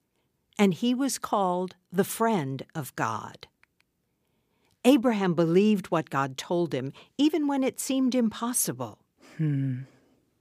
and he was called the friend of God. Abraham believed what God told him, even when it seemed impossible. Hmm,